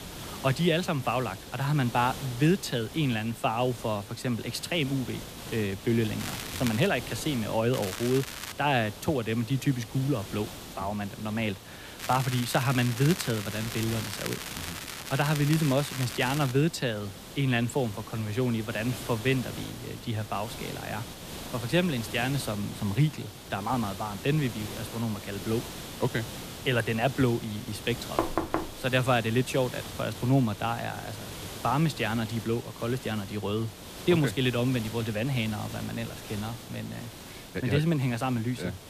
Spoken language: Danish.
Og de er alle sammen farvelagt, og der har man bare vedtaget en eller anden farve for, for eksempel ekstrem UV bølgelængder, som man heller ikke kan se med øjet overhovedet. Der er to af dem, de er typisk gule og blå, farver man dem normalt. Bare fordi, så har man vedtaget, hvordan billederne ser ud. Mm-hmm. Og der har vi ligesom også med stjerner vedtaget en eller anden form for konvention i, hvordan forventer vi de her farveskaler er. For eksempel en stjerne som, som Rigel, der er meget meget varm, den vil vi astronomer kalde blå. Okay. Eller den er blå i, i spektret. Så derfor er det lidt sjovt, at for astronomer, der er altså varme stjerner, de er blå, og kolde stjerner, de er røde. Det er okay. måske lidt omvendt i forhold til vandhaner og hvad man ellers kender, men, ja, øh, men jeg, det simpelthen hænger sammen med lyset. Ja, det